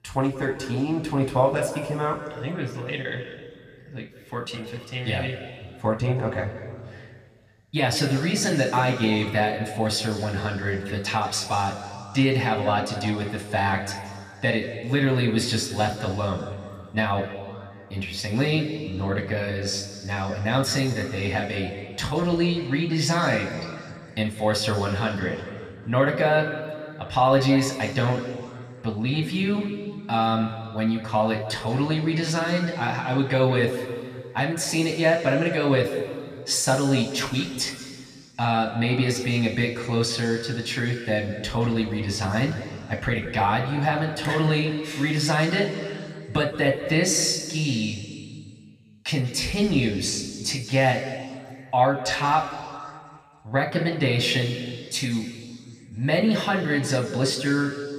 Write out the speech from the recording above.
2012? That ski came out. I think it was later like 1415 yeah. maybe 14 okay yeah so the reason that i gave that enforcer 100 the top spot did have a lot to do with the fact that it literally was just left alone now interestingly nordica is now announcing that they have a totally redesigned enforcer 100 nordica apologies i don't believe you um, when you call it totally redesigned, I, I would go with, I haven't seen it yet, but I'm going to go with subtly tweaked, uh, maybe as being a bit closer to the truth than totally redesigned. I pray to God you haven't totally redesigned it, but that this ski continues to get our top recommendation to many hundreds of blister